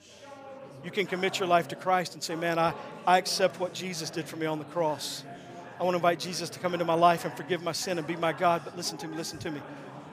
You can commit your life to Christ and say, Man, I, I accept what Jesus did for me on the cross. I want to invite Jesus to come into my life and forgive my sin and be my God. But listen to me, listen to me.